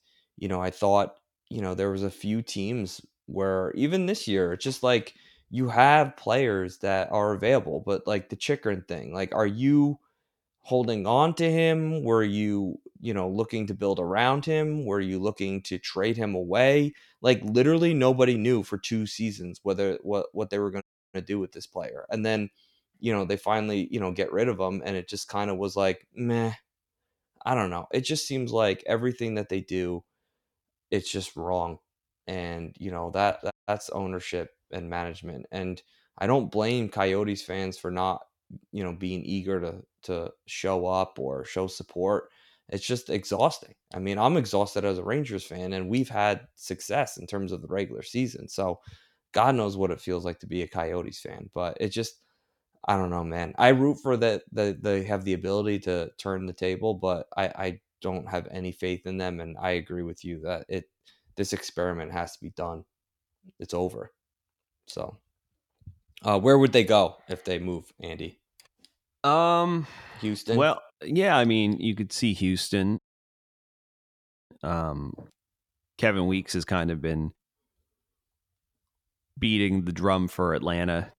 you know, I thought, you know, there was a few teams where even this year, it's just like you have players that are available, but like the chicken thing. Like, are you holding on to him? Were you, you know, looking to build around him? Were you looking to trade him away? Like literally nobody knew for two seasons whether what, what they were gonna do with this player. And then, you know, they finally, you know, get rid of him. And it just kind of was like, meh, I don't know. It just seems like everything that they do, it's just wrong. And, you know, that that's ownership. And management, and I don't blame Coyotes fans for not, you know, being eager to to show up or show support. It's just exhausting. I mean, I'm exhausted as a Rangers fan, and we've had success in terms of the regular season. So, God knows what it feels like to be a Coyotes fan, but it just, I don't know, man. I root for that. They have the ability to turn the table, but I, I don't have any faith in them. And I agree with you that it this experiment has to be done. It's over so uh, where would they go if they move Andy um Houston well yeah I mean you could see Houston um, Kevin weeks has kind of been beating the drum for Atlanta